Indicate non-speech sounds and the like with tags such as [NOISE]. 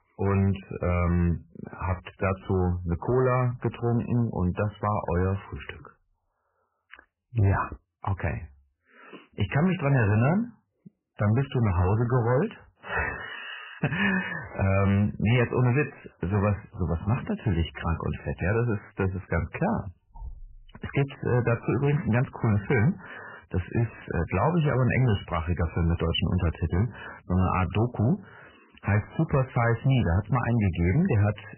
und ähm, habt dazu eine Cola getrunken und das war euer Frühstück. Ja, okay. Ich kann mich daran erinnern, dann bist du nach Hause gerollt. [LACHT] [LACHT] ähm, nee, jetzt ohne Witz, sowas, sowas macht natürlich krank und fett, ja, das ist, das ist ganz klar. Es gibt dazu übrigens einen ganz coolen Film. Das ist, glaube ich, aber ein englischsprachiger Film mit deutschen Untertiteln. So eine Art Doku heißt Super Size Me. Da hat es mal einen gegeben, der hat,